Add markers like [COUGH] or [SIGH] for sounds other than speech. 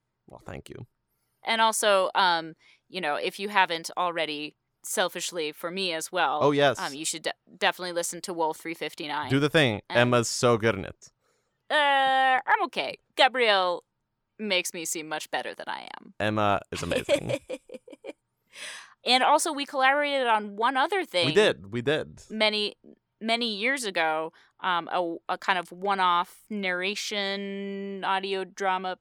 Well, thank you. And also, um, you know, if you haven't already selfishly for me as well, oh, yes. Um, you should de- definitely listen to Wolf359. Do the thing. And Emma's so good in it. Uh, I'm okay. Gabrielle makes me seem much better than I am. Emma is amazing. [LAUGHS] and also, we collaborated on one other thing. We did. We did. Many, many years ago um, a, a kind of one off narration audio drama